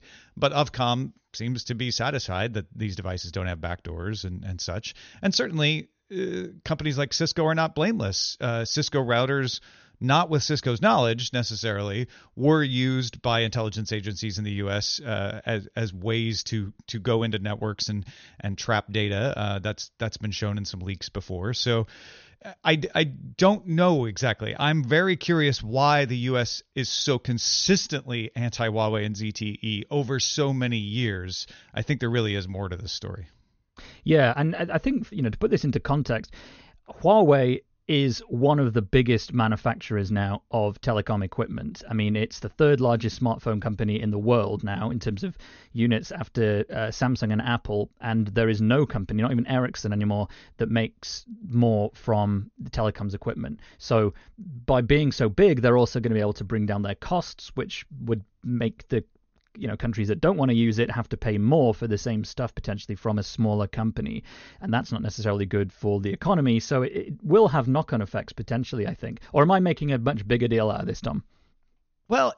But Ofcom seems to be satisfied that these devices don't have backdoors and, and such. And certainly, uh, companies like Cisco are not blameless. Uh, Cisco routers, not with Cisco's knowledge necessarily, were used by intelligence agencies in the U.S. Uh, as, as ways to to go into networks and and trap data. Uh, that's that's been shown in some leaks before. So. I, I don't know exactly. I'm very curious why the US is so consistently anti Huawei and ZTE over so many years. I think there really is more to this story. Yeah. And I think, you know, to put this into context, Huawei. Is one of the biggest manufacturers now of telecom equipment. I mean, it's the third largest smartphone company in the world now in terms of units after uh, Samsung and Apple. And there is no company, not even Ericsson anymore, that makes more from the telecoms equipment. So by being so big, they're also going to be able to bring down their costs, which would make the you know countries that don't want to use it have to pay more for the same stuff potentially from a smaller company and that's not necessarily good for the economy so it will have knock-on effects potentially i think or am i making a much bigger deal out of this tom well